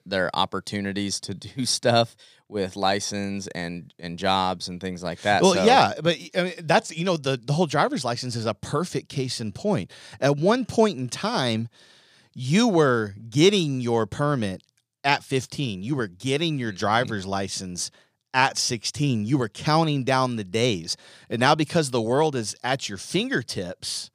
their opportunities to do stuff with license and and jobs and things like that. Well so. yeah, but I mean, that's you know the, the whole driver's license is a perfect case in point. At one point in time, you were getting your permit at 15. you were getting your mm-hmm. driver's license at 16 you were counting down the days and now because the world is at your fingertips